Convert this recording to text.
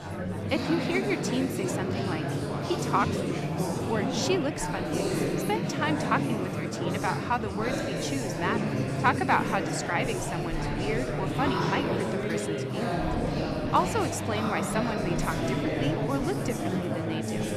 If you hear your teen say something like, He talks weird, or She looks funny, spend time talking with your teen about how the words we choose matter. Talk about how describing someone as weird or funny might hurt the person's feelings. Also, explain why someone may talk differently or look differently than they do.